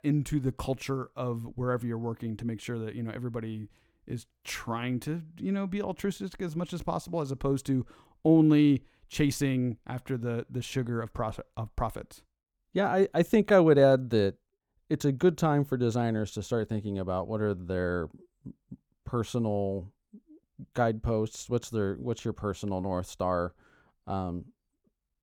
into the culture of wherever you're working to make sure that you know everybody is trying to you know be altruistic as much as possible as opposed to only chasing after the the sugar of profit of profits yeah i I think I would add that it's a good time for designers to start thinking about what are their personal guideposts what's their what's your personal north star um,